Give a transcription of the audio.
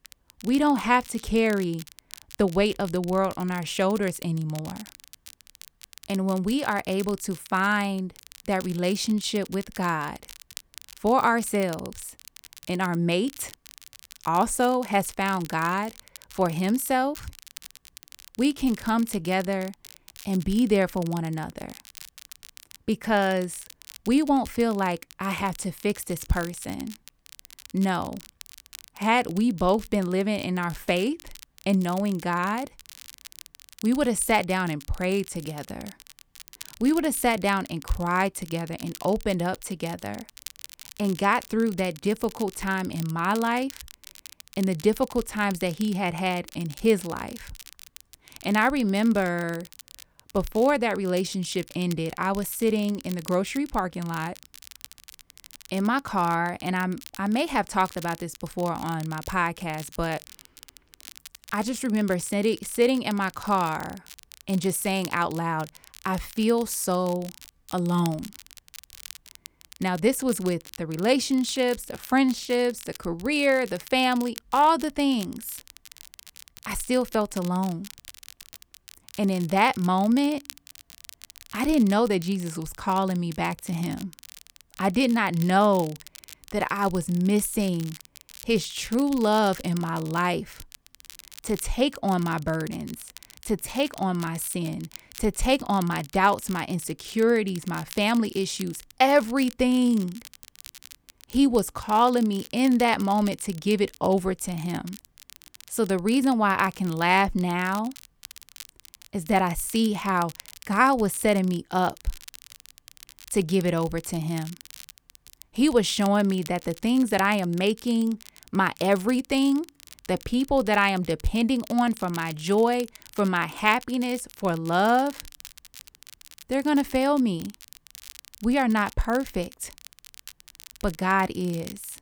we don't have to carry the weight of the world on our shoulders anymore. And when we are able to find that relationship with God for ourselves, and our mate also has found God for himself, we can come together and be there for one another because we won't feel like I have to fix this person. No, had we both been living in our faith and knowing God, we would have sat down and prayed together. We would have sat down and cried together and opened up together and got through that difficult time in my life and the difficult times that he had had in his life. And I remember before that relationship ended, I was sitting in the grocery parking lot in my car and i'm i may have talked about this before on my podcast but i just remember sitting sitting in my car and just saying out loud i feel so alone now this was with the relationships the friendships the career the family all the things i still felt alone and in that moment i didn't know that jesus was calling me back to him I did not know that I was missing his true love in my life to take on my burdens, to take on my sin, to take on my doubts, my insecurities, my family issues, everything. He was calling me in that moment to give it over to him. So the reason why I can laugh now is that I see how God was setting me up to give it over to him. He was showing me that the things that I am making my everything, the people that I am depending on for my joy, for my happiness, for love, they're going to fail me. We are not perfect, but God is.